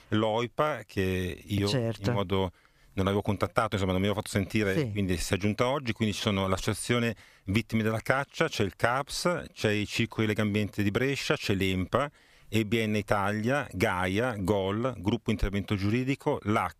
l'OIPA. Che io certo. in modo. Non avevo contattato, insomma, non mi avevo fatto sentire sì. quindi si è giunta oggi. Quindi ci sono l'associazione Vittime della Caccia, c'è il CAPS, c'è i Circoli Legambiente di Brescia, c'è l'EMPA, EBN Italia, Gaia, Gol, Gruppo Intervento Giuridico,